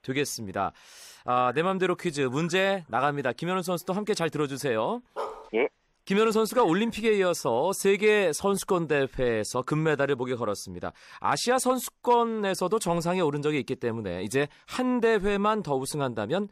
되겠습니다. 아, 내맘대로 퀴즈, 문제 나갑니다. 김현우 선수도 함께 잘 들어주세요. 예. 네. 김현우 선수가 올림픽에 이어서 세계 선수권 대회에서 금메달을 목에 걸었습니다. 아시아 선수권에서도 정상에 오른 적이 있기 때문에 이제 한 대회만 더 우승한다면